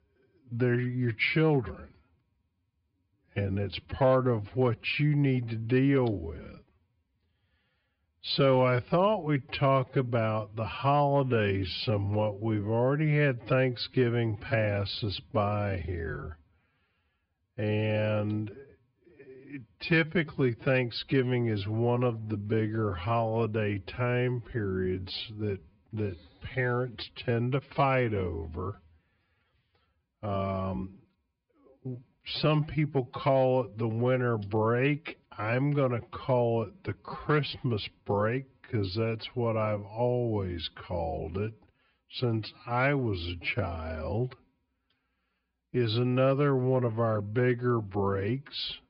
they're your children, and it's part of what you need to deal with. So I thought we'd talk about the holidays. Somewhat, we've already had Thanksgiving pass us by here. And typically, Thanksgiving is one of the bigger holiday time periods that, that parents tend to fight over. Um, some people call it the winter break. I'm going to call it the Christmas break because that's what I've always called it since I was a child. Is another one of our bigger breaks.